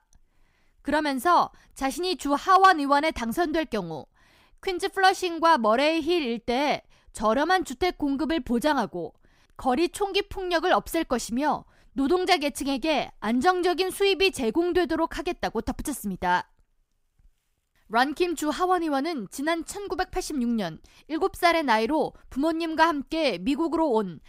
그러면서 자신이 주 하원 의원에 당선될 경우 퀸즈 플러싱과 머레이힐 일대에 저렴한 주택 공급을 보장하고 거리 총기 폭력을 없앨 것이며 노동자 계층에게 안정적인 수입이 제공되도록 하겠다고 덧붙였습니다. 런킴 주 하원의원은 지난 1986년 7살의 나이로 부모님과 함께 미국으로 온